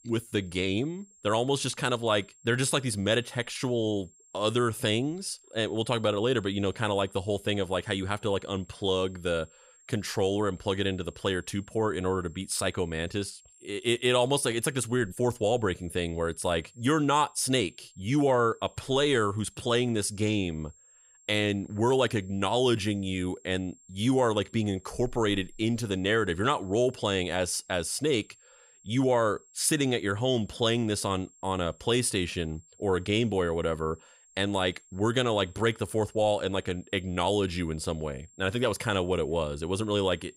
with the game they're almost just kind of like they're just like these metatextual other things and we'll talk about it later, but you know, kind of like the whole thing of like how you have to like unplug the controller and plug it into the player two port in order to beat Psycho Mantis. It, it it almost like it's like this weird fourth wall breaking thing where it's like you're not Snake. You are a player who's playing this game and we're like acknowledging you and you are like being incorporated into the narrative. You're not role-playing as as Snake. You are sitting at your home playing this on on a PlayStation or a Game Boy or whatever. And like, we're gonna like break the fourth wall and like an acknowledge you in some way. And I think that was kind of what it was. It wasn't really like,